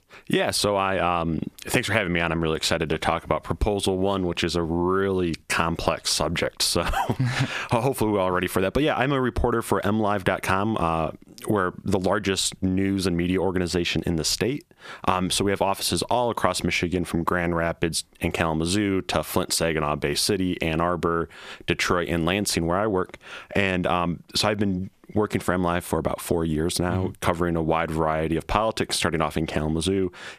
yeah so i um, thanks for having me on i'm really excited to talk about proposal one which is a really complex subject so hopefully we're all ready for that but yeah i'm a reporter for mlive.com uh, we're the largest news and media organization in the state um, so we have offices all across michigan from grand rapids and kalamazoo to flint saginaw bay city ann arbor detroit and lansing where i work and um, so i've been working for mlive for about four years now mm-hmm. covering a wide variety of politics starting off in kalamazoo